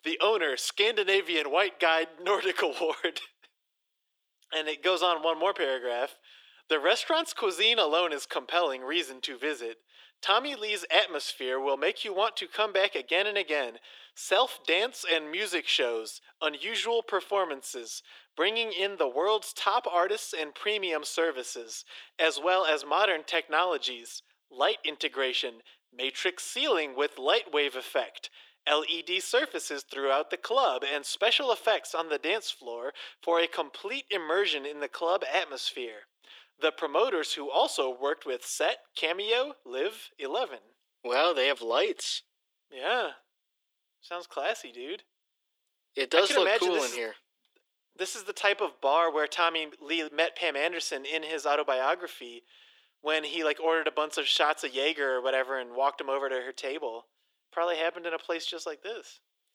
The owner, Scandinavian white guide, Nordic award. and it goes on one more paragraph. The restaurant's cuisine alone is compelling, reason to visit. Tommy Lee's atmosphere will make you want to come back again and again. Self dance and music shows, unusual performances, bringing in the world's top artists and premium services, as well as modern technologies. Light integration, matrix ceiling with light wave effect, LED surfaces throughout the club, and special effects on the dance floor for a complete immersion in the club atmosphere. The promoters, who also worked with Set, Cameo, Live, Eleven. Well, wow, they have lights. Yeah, sounds classy, dude. It does look cool in is, here. This is the type of bar where Tommy Lee met Pam Anderson in his autobiography when he like ordered a bunch of shots of jaeger or whatever and walked him over to her table probably happened in a place just like this